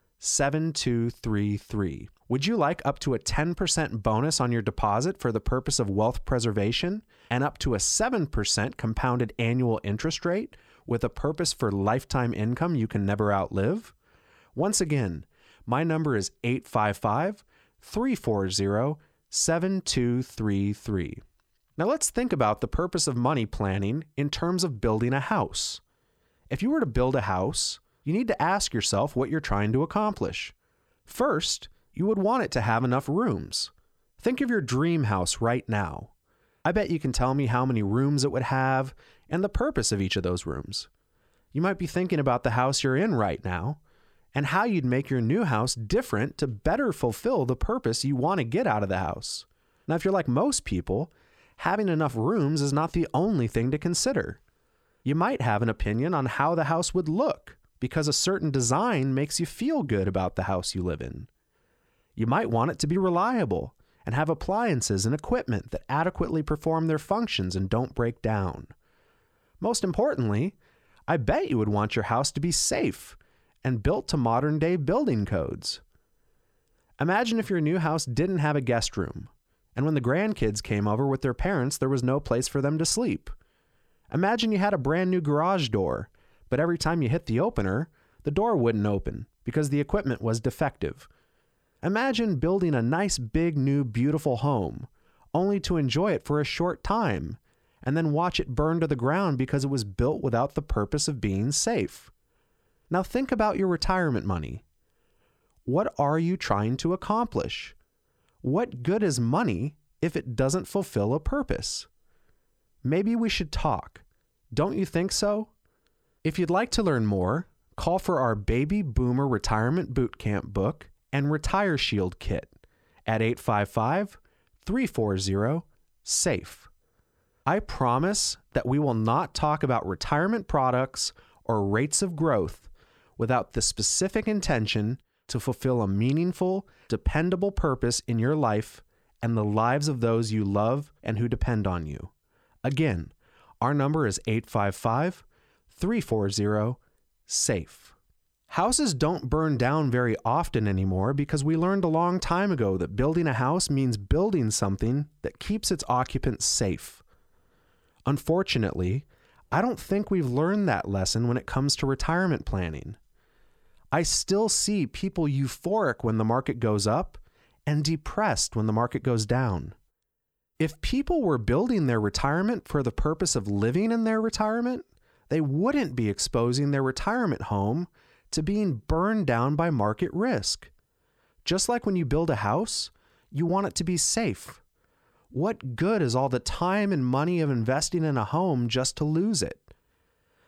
Would you like up to a 10% bonus on your deposit for the purpose of wealth preservation and up to a 7% compounded annual interest rate with a purpose for lifetime income you can never outlive? Once again, my number is 855 340 7233. Now let's think about the purpose of money planning in terms of building a house. If you were to build a house, you need to ask yourself what you're trying to accomplish. First, you would want it to have enough rooms. Think of your dream house right now. I bet you can tell me how many rooms it would have and the purpose of each of those rooms. You might be thinking about the house you're in right now and how you'd make your new house different to better fulfill the purpose you want to get out of the house. Now, if you're like most people, having enough rooms is not the only thing to consider. You might have an opinion on how the house would look because a certain design makes you feel good about the house you live in. You might want it to be reliable and have appliances and equipment that adequately perform their functions and don't break down. Most importantly, I bet you would want your house to be safe and built to modern day building codes. Imagine if your new house didn't have a guest room, and when the grandkids came over with their parents, there was no place for them to sleep. Imagine you had a brand new garage door, but every time you hit the opener, the door wouldn't open because the equipment was defective. Imagine building a nice big new beautiful home only to enjoy it for a short time and then watch it burn to the ground because it was built without the purpose of being safe. Now think about your retirement money. What are you trying to accomplish? What good is money if it doesn't fulfill a purpose? Maybe we should talk. Don't you think so? If you'd like to learn more, call for our Baby Boomer Retirement Boot Camp book. And Retire Shield Kit at 855 340 SAFE. I promise that we will not talk about retirement products or rates of growth without the specific intention to fulfill a meaningful, dependable purpose in your life and the lives of those you love and who depend on you. Again, our number is 855 340 SAFE. Houses don't burn down very often anymore because we learned a long time ago that building a house means building something that keeps its occupants safe. Unfortunately, I don't think we've learned that lesson when it comes to retirement planning. I still see people euphoric when the market goes up and depressed when the market goes down. If people were building their retirement for the purpose of living in their retirement, they wouldn't be exposing their retirement home. To being burned down by market risk. Just like when you build a house, you want it to be safe. What good is all the time and money of investing in a home just to lose it?